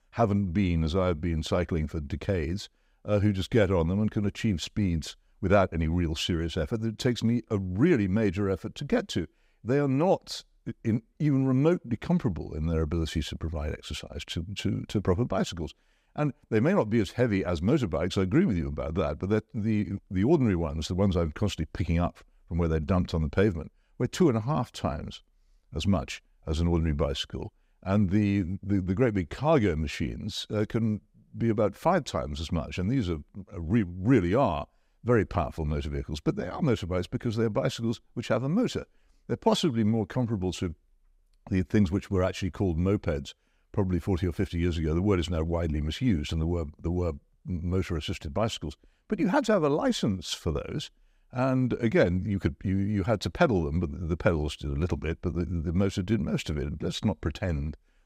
haven't been, as I've been cycling for decades, uh, who just get on them and can achieve speeds without any real serious effort. It takes me a really major effort to get to. They are not in, even remotely comparable in their ability to provide exercise to, to, to proper bicycles. And they may not be as heavy as motorbikes, I agree with you about that, but the, the ordinary ones, the ones I'm constantly picking up from where they're dumped on the pavement, were two and a half times as much as an ordinary bicycle. And the, the, the great big cargo machines uh, can be about five times as much. And these are, really are very powerful motor vehicles. But they are motorbikes because they're bicycles which have a motor. They're possibly more comparable to the things which were actually called mopeds. Probably forty or fifty years ago, the word is now widely misused, and the were the were motor-assisted bicycles. But you had to have a license for those, and again, you could you you had to pedal them, but the pedals did a little bit, but the, the motor did most of it. Let's not pretend